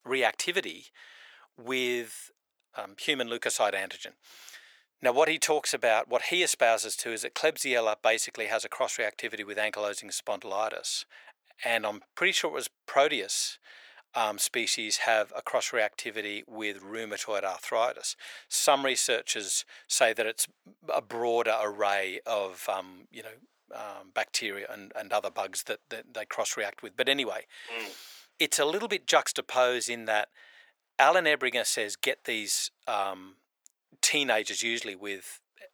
reactivity with um, human leukocyte antigen. Now, what he talks about, what he espouses to, is that Klebsiella basically has a cross reactivity with ankylosing spondylitis. And I'm pretty sure it was Proteus. Um, species have a cross reactivity with rheumatoid arthritis. Some researchers say that it's a broader array of um, you know um, bacteria and, and other bugs that, that they cross react with. But anyway, mm. it's a little bit juxtaposed in that Alan Ebringer says get these um, teenagers usually with